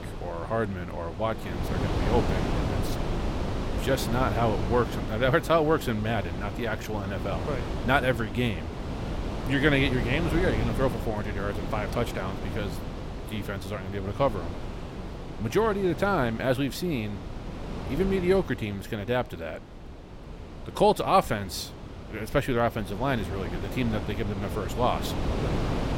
or Hardman or Watkins are going to be open. And that's just not how it works. That's how it works in Madden, not the actual NFL. Right. Not every game. You're going to get your games? Yeah, you're going to throw for 400 yards and five touchdowns because defenses aren't going to be able to cover them. Majority of the time, as we've seen, even mediocre teams can adapt to that. The Colts' offense, especially their offensive line, is really good. The team that they give them their first loss. Right.